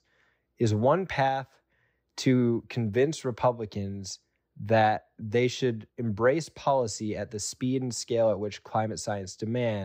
Is one path to convince Republicans that they should embrace policy at the speed and scale at which climate science